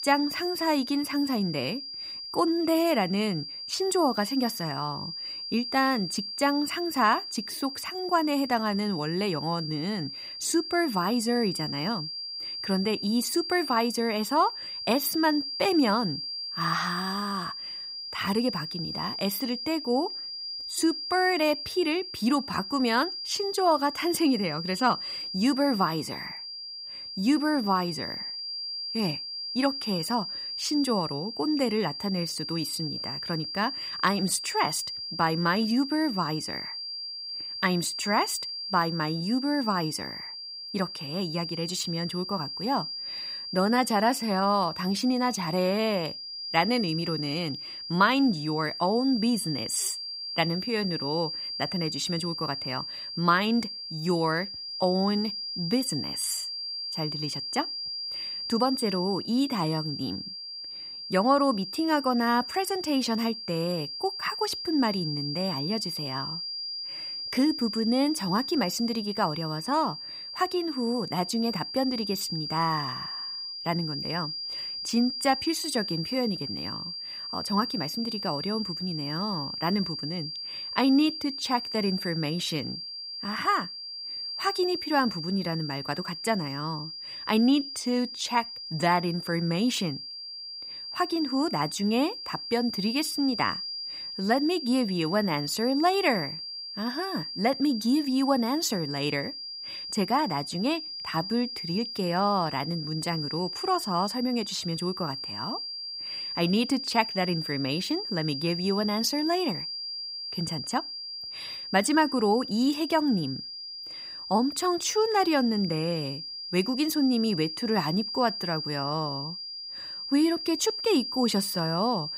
상사이긴 상사인데. 꼰대라는 신조어가 생겼어요. 일단 직장 상사, 직속 상관에 해당하는 원래 영어는 supervisor이잖아요. 그런데 이 supervisor에서 s만 빼면 아 다르게 바뀝니다. s를 떼고 super의 p를 b로 바꾸면 신조어가 탄생이 돼요. 그래서 supervisor, supervisor 예. 이렇게 해서 신조어로 꼰대를 나타낼 수도 있습니다. 그러니까 I'm stressed by my supervisor. I'm stressed by my supervisor. 이렇게 이야기를 해 주시면 좋을 것 같고요. 너나 잘하세요. 당신이나 잘해라는 의미로는 mind your own business 라는 표현으로 나타내 주시면 좋을 것 같아요. mind your own business. 잘 들리셨죠? 두 번째로, 이다영님. 영어로 미팅하거나 프레젠테이션 할때꼭 하고 싶은 말이 있는데 알려주세요. 그 부분은 정확히 말씀드리기가 어려워서 확인 후 나중에 답변 드리겠습니다. 라는 건데요. 진짜 필수적인 표현이겠네요. 어, 정확히 말씀드리기가 어려운 부분이네요. 라는 부분은 I need to check that information. 아하! 확인이 필요한 부분이라는 말과도 같잖아요. I need to check that information. 확인 후 나중에 답변 드리겠습니다. Let me give you an answer later. 아하, let me give you an answer later. 제가 나중에 답을 드릴게요라는 문장으로 풀어서 설명해 주시면 좋을 것 같아요. I need to check that information, let me give you an answer later. 괜찮죠? 마지막으로 이혜경 님 엄청 추운 날이었는데 외국인 손님이 외투를 안 입고 왔더라고요. 왜 이렇게 춥게 입고 오셨어요?